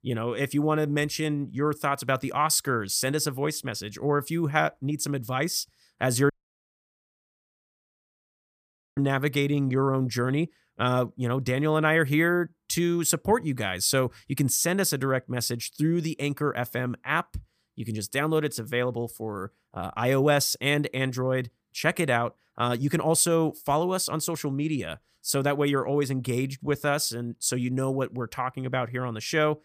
you know, if you want to mention your thoughts about the oscars, send us a voice message. or if you ha- need some advice as you're navigating your own journey. Uh, you know, Daniel and I are here to support you guys. So you can send us a direct message through the Anchor FM app. You can just download it; it's available for uh, iOS and Android. Check it out. Uh, you can also follow us on social media, so that way you're always engaged with us, and so you know what we're talking about here on the show.